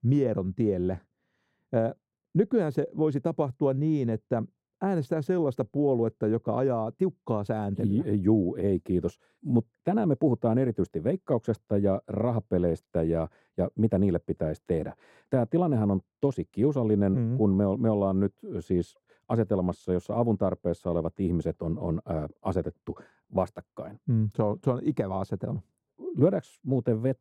mieron tielle. Öö, nykyään se voisi tapahtua niin, että Äänestää sellaista puoluetta, joka ajaa tiukkaa sääntelyä. Juu, ei kiitos. Mutta tänään me puhutaan erityisesti veikkauksesta ja rahapeleistä ja, ja mitä niille pitäisi tehdä. Tämä tilannehan on tosi kiusallinen, mm. kun me, o- me ollaan nyt siis asetelmassa, jossa avun tarpeessa olevat ihmiset on, on ää, asetettu vastakkain. Mm. Se, on, se on ikävä asetelma. Lyödäänkö muuten